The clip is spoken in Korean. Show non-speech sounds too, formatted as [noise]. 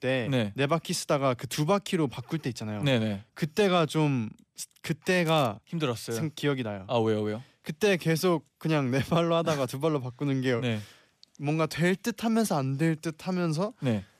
바퀴 쓰다가 그두 바퀴로 바꿀 때 있잖아요. 네네. 그때가 좀 그때가 힘들었어요. 좀 기억이 나요. 아 왜요 왜요? 그때 계속 그냥 네 발로 하다가 [laughs] 두 발로 바꾸는 게 네. 어, 뭔가 될 듯하면서 안될 듯하면서 네.